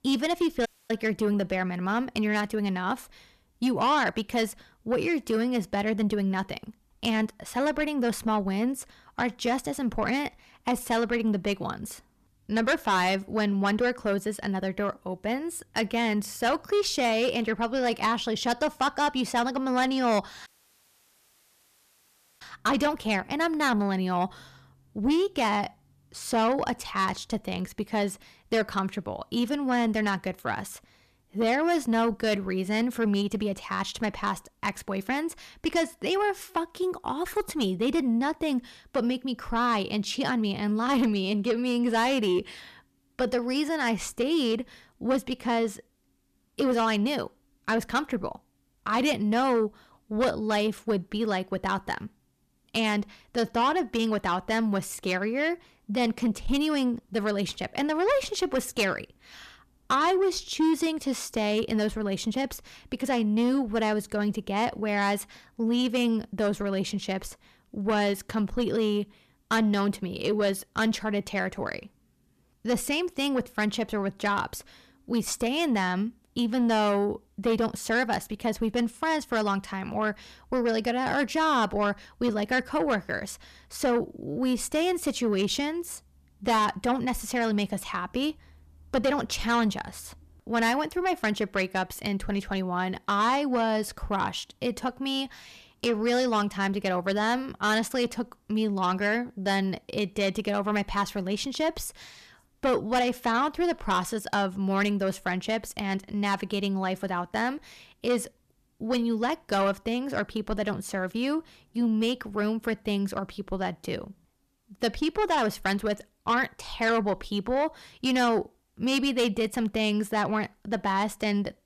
Even if you feel like you're doing the bare minimum and you're not doing enough, you are because what you're doing is better than doing nothing. And celebrating those small wins are just as important as celebrating the big ones. Number 5, when one door closes another door opens. Again, so cliché and you're probably like, "Ashley, shut the fuck up, you sound like a millennial." I don't care, and I'm not a millennial. We get so attached to things because they're comfortable, even when they're not good for us. There was no good reason for me to be attached to my past ex-boyfriends because they were fucking awful to me. They did nothing but make me cry and cheat on me and lie to me and give me anxiety. But the reason I stayed was because it was all I knew. I was comfortable. I didn't know what life would be like without them. And the thought of being without them was scarier than continuing the relationship. And the relationship was scary. I was choosing to stay in those relationships because I knew what I was going to get, whereas leaving those relationships was completely unknown to me, it was uncharted territory. The same thing with friendships or with jobs. We stay in them even though they don't serve us because we've been friends for a long time or we're really good at our job or we like our coworkers. So we stay in situations that don't necessarily make us happy, but they don't challenge us. When I went through my friendship breakups in 2021, I was crushed. It took me a really long time to get over them. Honestly, it took me longer than it did to get over my past relationships. But what I found through the process of mourning those friendships and navigating life without them is when you let go of things or people that don't serve you, you make room for things or people that do. The people that I was friends with aren't terrible people. You know, maybe they did some things that weren't the best and